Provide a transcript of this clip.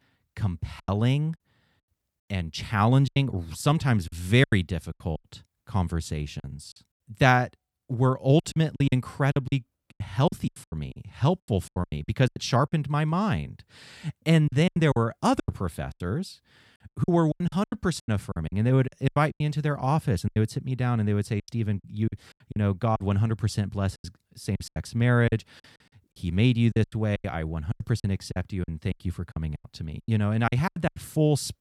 compelling and challenging, sometimes very difficult conversations that were ultimately incredibly healthy for me, helpful for me, because it sharpened my mind. And then there were other professors. Who were 100% affirming, and they would invite me into their office, and they would sit me down, and they would say, "Stephen, you, you know, God 100% blesses same-sex marriage. He made you this way. I 100% accept you, and thank you for coming out to me." You know, and I had that full